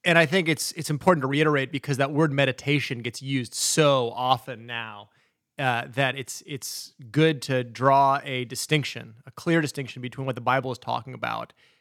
And I think it's it's important to reiterate because that word meditation gets used so often now uh, that it's it's good to draw a distinction, a clear distinction between what the Bible is talking about